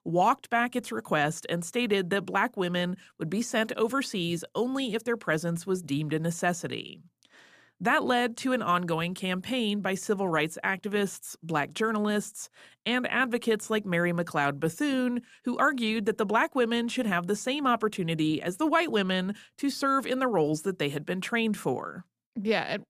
walked back its request and stated that black women would be sent overseas only if their presence was deemed a necessity. That led to an ongoing campaign by civil rights activists, black journalists, and advocates like Mary McLeod Bethune who argued that the black women should have the same opportunity as the white women to serve in the roles that they had been trained for. Yeah, and